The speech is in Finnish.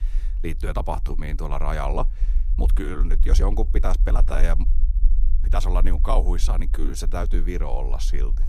Liittyen tapahtumiin tuolla rajalla, mutta kyllä nyt, jos jonkun pitäisi pelätä ja pitäisi olla niinku kauhuissaan, niin kyllä se täytyy Viro olla silti.